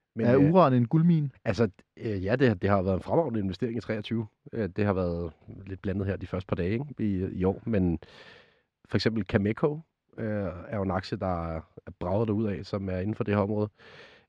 Er øh, uran en guldmine? Altså, øh, ja, det, det har været en fremragende investering i 23. Det har været lidt blandet her de første par dage ikke? I, i, i år, men for eksempel Cameco øh, er jo en aktie, der er braget af, som er inden for det her område.